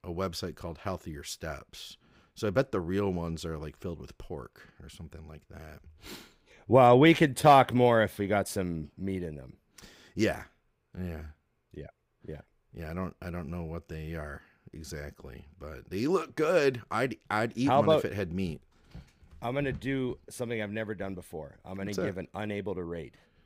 a website called healthier steps so I bet the real ones are like filled with pork or something like that well we could talk more if we got some meat in them yeah. Yeah, yeah, yeah, yeah. I don't, I don't know what they are exactly, but they look good. I'd, I'd eat How one about, if it had meat. I'm gonna do something I've never done before. I'm gonna that's give it. an unable to rate,